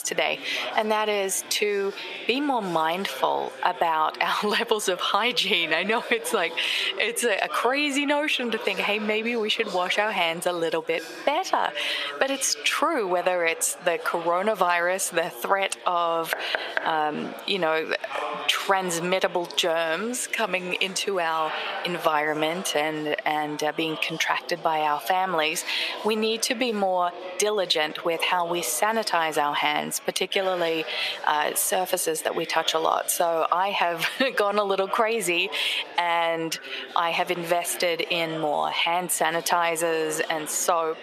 today. And that is to be more mindful about our levels of hygiene. I know it's like, it's a, a crazy notion to think, hey, maybe we should wash our hands a little bit better. But it's true, whether it's the coronavirus, the threat of, um, you know, transmittable germs coming into our environment and, and uh, being contracted by our families. We need to be more diligent with how we sanitize our hands, particularly uh, surfaces that we touch a lot. So, I have gone a little crazy and I have invested in more hand sanitizers and